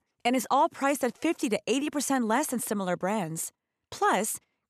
And is all priced at 50 to 80 percent less than similar brands. Plus